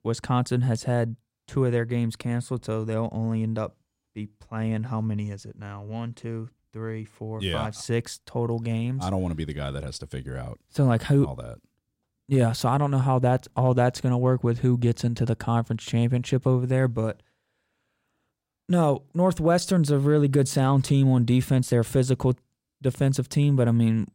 Wisconsin has had two of their games canceled, so they'll only end up be playing how many is it now? One, two, three, four, yeah. five, six total games. I don't want to be the guy that has to figure out. So like who all that? Yeah, so I don't know how that's, all that's going to work with who gets into the conference championship over there. But no, Northwestern's a really good sound team on defense. They're physical defensive team but i mean